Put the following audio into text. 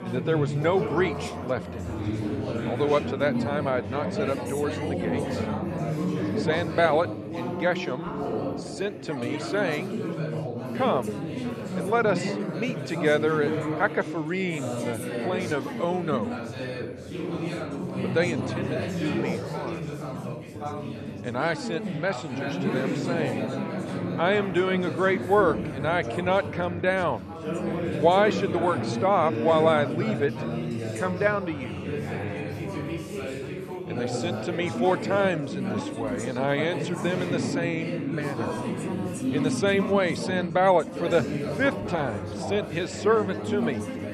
and that there was no breach left in it, Although up to that time I had not set up doors in the gates, Sanballat and Geshem sent to me saying, Come and let us meet together at Hakafarim in the plain of Ono. But they intended to do me harm. And I sent messengers to them saying, I am doing a great work and I cannot come down. Why should the work stop while I leave it and come down to you? and they sent to me four times in this way and i answered them in the same manner in the same way sanballat for the fifth time sent his servant to me